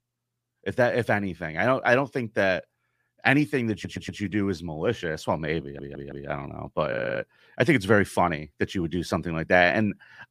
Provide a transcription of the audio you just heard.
if that if anything i don't i don't think that anything that you do is malicious well maybe i don't know but i think it's very funny that you would do something like that and